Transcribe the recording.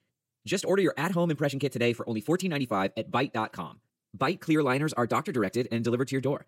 Just order your at home impression kit today for only $14.95 at bite.com. Bite clear liners are doctor directed and delivered to your door.